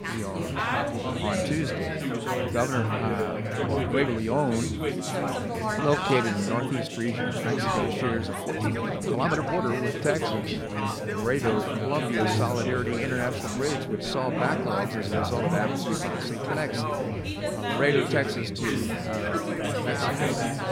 León on Tuesday. Governor uh, Nueva Leon, located in the northeast region of Mexico, shares a 14 kilometer border with Texas. The Laredo Columbia Solidarity International Bridge, which saw backlogs as a result of Abbott's due policy, connects uh, Laredo, Texas to uh, Mexico.